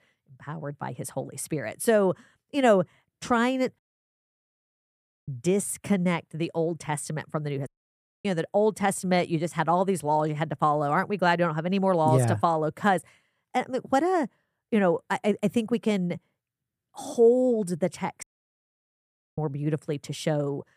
empowered by his holy spirit so you know trying disconnect the old testament from the new testament you know the old testament you just had all these laws you had to follow aren't we glad we don't have any more laws yeah. to follow cuz and what a you know I, I think we can hold the text more beautifully to show